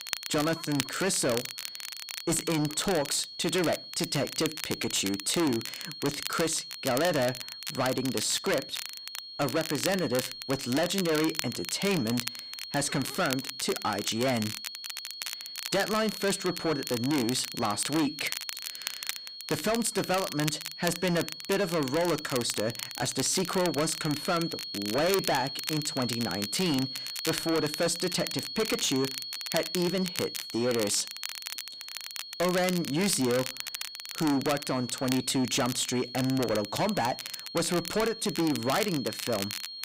Jonathan Crissel is in talks to direct Detective Pikachu 2, with Chris Galletta writing the script, a representative with Legendary Entertainment, has confirmed to IGN. Deadline first reported the news last week. The film's development has been a bit of a roller coaster, as the sequel was confirmed way back in 2019, before the first Detective Pikachu had even hit theaters. Oren Yuzil, who worked on 22 Jump Street and Mortal Kombat, was reported to be writing the film.